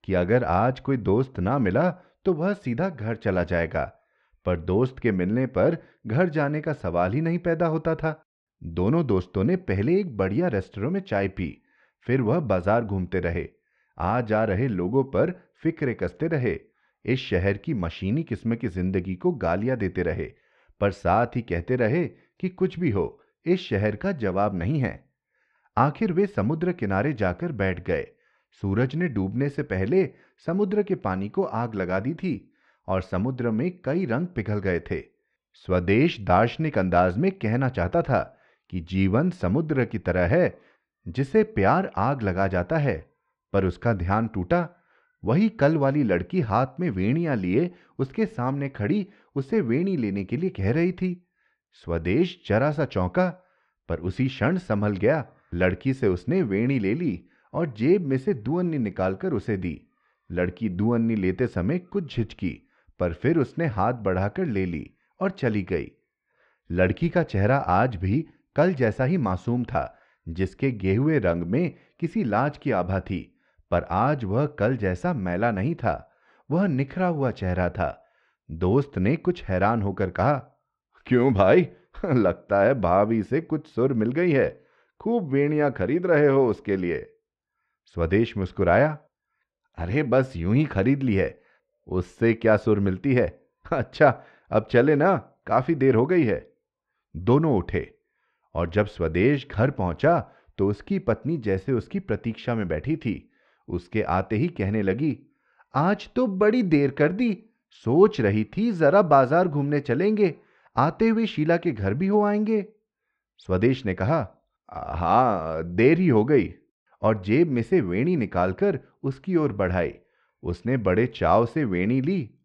कि अगर आज कोई दोस्त ना मिला तो वह सीधा घर चला जाएगा पर दोस्त के मिलने पर घर जाने का सवाल ही नहीं पैदा होता था दोनों दोस्तों ने पहले एक बढ़िया रेस्टोरों में चाय पी फिर वह बाजार घूमते रहे आ जा रहे लोगों पर फिक्रे कसते रहे इस शहर की मशीनी किस्म की जिंदगी को गालियां देते रहे पर साथ ही कहते रहे कि कुछ भी हो इस शहर का जवाब नहीं है आखिर वे समुद्र किनारे जाकर बैठ गए सूरज ने डूबने से पहले समुद्र के पानी को आग लगा दी थी और समुद्र में कई रंग पिघल गए थे स्वदेश दार्शनिक अंदाज में कहना चाहता था कि जीवन समुद्र की तरह है जिसे प्यार आग लगा जाता है पर उसका ध्यान टूटा वही कल वाली लड़की हाथ में वेणियां लिए उसके सामने खड़ी उसे वेणी लेने के लिए कह रही थी स्वदेश जरा सा चौंका पर उसी क्षण संभल गया लड़की से उसने वेणी ले ली और जेब में से दुअन्नी निकालकर उसे दी लड़की दुअन्नी लेते समय कुछ झिझकी पर फिर उसने हाथ बढ़ाकर ले ली और चली गई लड़की का चेहरा आज भी कल जैसा ही मासूम था जिसके गेहुए रंग में किसी लाज की आभा थी पर आज वह कल जैसा मेला नहीं था वह निखरा हुआ चेहरा था दोस्त ने कुछ हैरान होकर कहा क्यों भाई लगता है भाभी से कुछ सुर मिल गई है खूब वेणिया खरीद रहे हो उसके लिए स्वदेश मुस्कुराया अरे बस यूं ही खरीद ली है उससे क्या सुर मिलती है अच्छा अब चले ना काफी देर हो गई है दोनों उठे और जब स्वदेश घर पहुंचा तो उसकी पत्नी जैसे उसकी प्रतीक्षा में बैठी थी उसके आते ही कहने लगी आज तो बड़ी देर कर दी सोच रही थी जरा बाजार घूमने चलेंगे आते हुए शीला के घर भी हो आएंगे स्वदेश ने कहा हा ही हो गई और जेब में से वेणी निकालकर उसकी ओर बढ़ाई उसने बड़े चाव से वेणी ली